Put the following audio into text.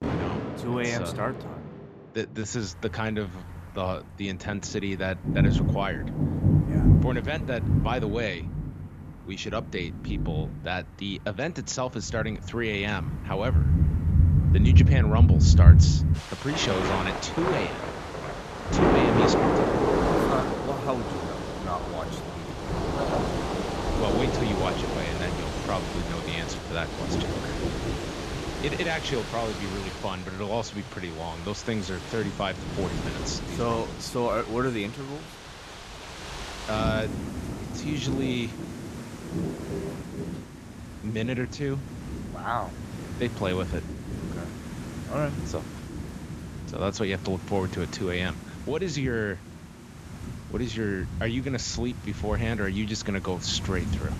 i know 2 a.m uh, start time th- this is the kind of the, the intensity that, that is required yeah. For an event that, by the way, we should update people that the event itself is starting at 3 a.m. However, the New Japan Rumble starts. The pre-show is on at 2 a.m. 2 a.m. Eastern time. Who's not? Well, how would you not watch the New Japan Rumble? Well, wait till you watch it, way, and then you'll probably know the answer to that question. Okay. It, it actually will probably be really fun, but it'll also be pretty long. Those things are 35 to 40 minutes. These so Rumbles. so, are, what are the intervals? Uh it's usually a minute or two. Wow. They play with it. Okay. All right. So So that's what you have to look forward to at two AM. What is your what is your are you gonna sleep beforehand or are you just gonna go straight